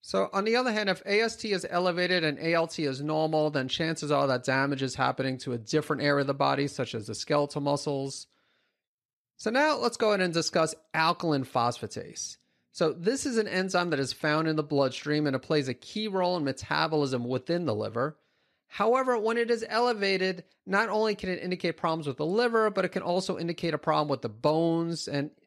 So, on the other hand, if AST is elevated and ALT is normal, then chances are that damage is happening to a different area of the body, such as the skeletal muscles. So, now let's go ahead and discuss alkaline phosphatase. So, this is an enzyme that is found in the bloodstream and it plays a key role in metabolism within the liver. However, when it is elevated, not only can it indicate problems with the liver, but it can also indicate a problem with the bones and